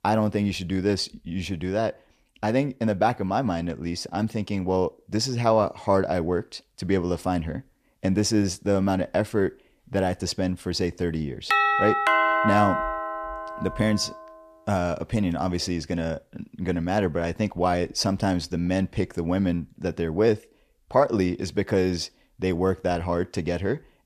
i don't think you should do this you should do that i think in the back of my mind at least i'm thinking well this is how hard i worked to be able to find her and this is the amount of effort that i have to spend for say 30 years right now the parents uh, opinion obviously is gonna gonna matter, but I think why sometimes the men pick the women that they're with partly is because they work that hard to get her,